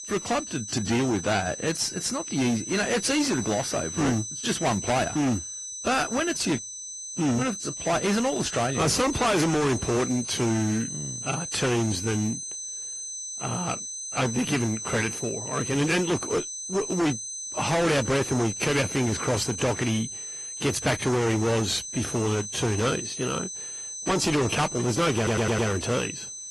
for a club to, to deal with that, it's it's not the easy you know, it's easy to gloss over mm. it. It's just one player. Mm. But when it's your Mm. What if it's a play, isn't all Australian? Uh, right? Some players are more important to uh, teams than uh, they're given credit for. I reckon. And, and look, we hold our breath and we keep our fingers crossed that Doherty gets back to where he was before the two knees, You know, once you do a couple, there's no guarantees.